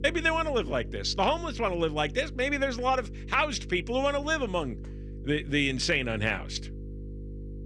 Maybe they want to live like this. The homeless want to live like this. Maybe there's a lot of housed people who want to live among the, the insane unhoused.